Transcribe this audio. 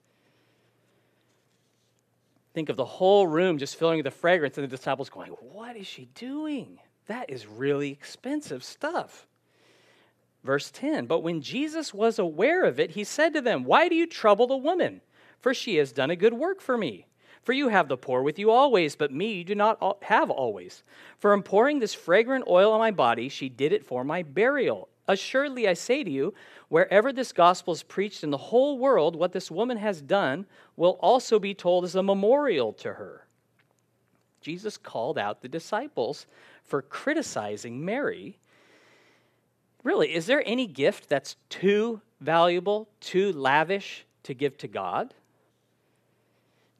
Think of the whole room just filling with the fragrance and the disciples going, "What is she doing? That is really expensive stuff." Verse 10 But when Jesus was aware of it, he said to them, Why do you trouble the woman? For she has done a good work for me. For you have the poor with you always, but me you do not have always. For in pouring this fragrant oil on my body, she did it for my burial. Assuredly, I say to you, wherever this gospel is preached in the whole world, what this woman has done will also be told as a memorial to her. Jesus called out the disciples for criticizing Mary. Really, is there any gift that's too valuable, too lavish to give to God?